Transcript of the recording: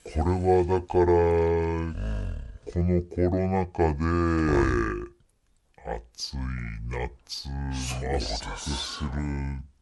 これはだから、このコロナ禍で、うん。はい暑い夏、マスクする